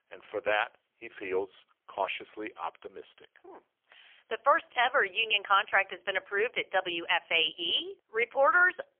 and for that, he feels cautiously optimistic. The first ever union contract has been approved at WFAE. Reporters,